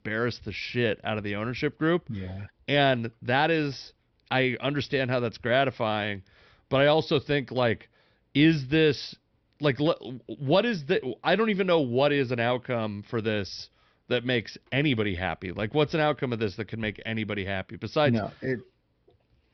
the shit out of the ownership group yeah and that is i understand how that's gratifying but i also think like is this like what is the... i don't even know what is an outcome for this that makes anybody happy like what's an outcome of this that can make anybody happy besides no,